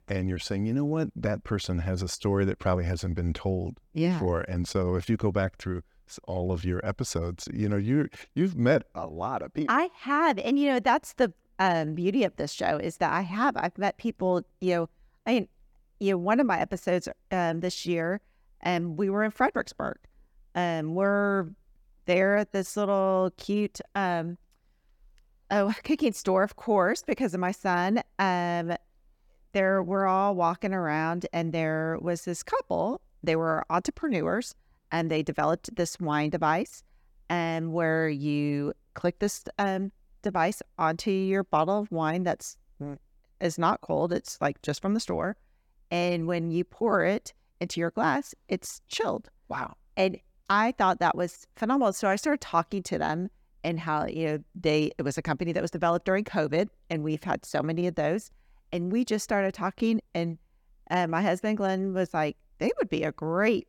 And you're saying, you know what, that person has a story that probably hasn't been told yeah. before. And so if you go back through all of your episodes, you know, you're, you've met a lot of people. I have. And you know, that's the. Um, beauty of this show is that I have I've met people you know I mean you know one of my episodes um this year and we were in Fredericksburg and we're there at this little cute um oh cooking store of course because of my son um there we are all walking around and there was this couple they were entrepreneurs and they developed this wine device and where you click this um, device onto your bottle of wine that's is not cold it's like just from the store and when you pour it into your glass it's chilled wow and I thought that was phenomenal so I started talking to them and how you know they it was a company that was developed during COVID and we've had so many of those and we just started talking and uh, my husband Glenn was like they would be a great